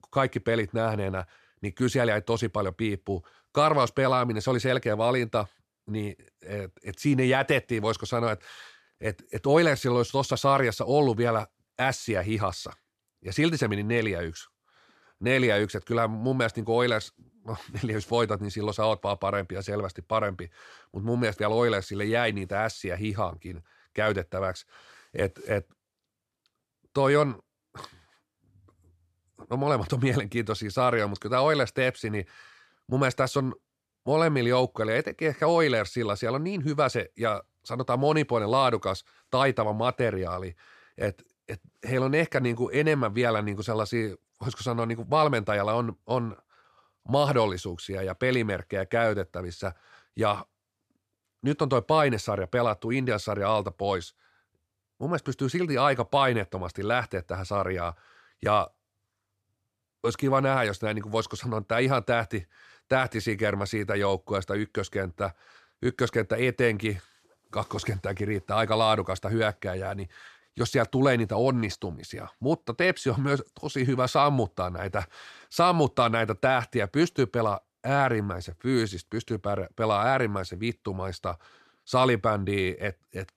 kaikki pelit nähneenä, niin kyllä siellä tosi paljon piippuun. Karvauspelaaminen, se oli selkeä valinta, niin et, et siinä jätettiin, voisiko sanoa, että et, et, et silloin olisi tuossa sarjassa ollut vielä ässiä hihassa, ja silti se meni 4-1. 4-1, kyllä mun mielestä niin kun Oilers, no, jos voitat, niin silloin sä oot vaan parempi ja selvästi parempi, mutta mun mielestä vielä Oilers sille jäi niitä ässiä hihankin käytettäväksi, että et, toi on – no molemmat on mielenkiintoisia sarjoja, mutta kun tämä Oilers niin mun mielestä tässä on molemmilla joukkoilla, ja ehkä Oilersilla, siellä on niin hyvä se, ja sanotaan monipuolinen laadukas, taitava materiaali, että, että heillä on ehkä niin kuin enemmän vielä niin kuin sellaisia, voisiko sanoa, niin kuin valmentajalla on, on, mahdollisuuksia ja pelimerkkejä käytettävissä, ja nyt on toi painesarja pelattu India sarja alta pois. Mun mielestä pystyy silti aika painettomasti lähteä tähän sarjaan, ja olisi kiva nähdä, jos näin niin kuin voisiko sanoa, että tämä ihan tähti, tähtisikermä siitä joukkueesta, ykköskenttä, ykköskenttä, etenkin, kakkoskenttäkin riittää, aika laadukasta hyökkäjää, niin jos siellä tulee niitä onnistumisia. Mutta Tepsi on myös tosi hyvä sammuttaa näitä, sammuttaa näitä tähtiä, pystyy pelaamaan äärimmäisen fyysistä, pystyy pelaamaan äärimmäisen vittumaista salibändiä, että et